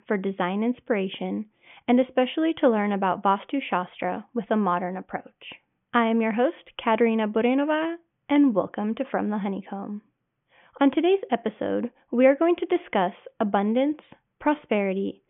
for design inspiration and especially to learn about Vastu Shastra with a modern approach. I am your host, Katerina Burenova, and welcome to From the Honeycomb. On today's episode, we are going to discuss abundance. Prosperity